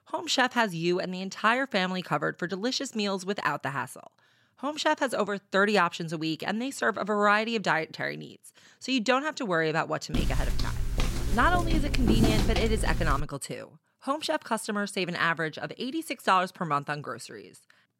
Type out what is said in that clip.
Home Chef has you and the entire family covered for delicious meals without the hassle home chef has over 30 options a week and they serve a variety of dietary needs so you don't have to worry about what to make ahead of time not only is it convenient but it is economical too home chef customers save an average of $86 per month on groceries